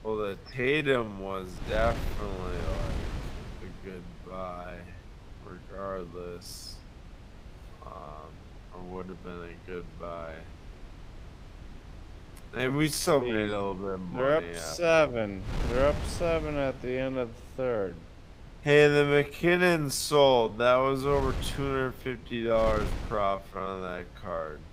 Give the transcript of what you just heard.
the Tatum was definitely like a good buy, regardless, um, or would have been a good buy. And we let's still see. made a little bit more. They're up after. seven. They're up seven at the end of the third. Hey the McKinnon sold. That was over 250 dollars profit on that card.